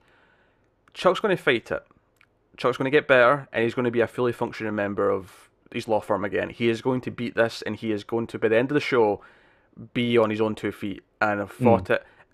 chuck's going to fight it chuck's going to get better and he's going to be a fully functioning member of his law firm again he is going to beat this and he is going to by the end of the show be on his own two feet and have mm. fought it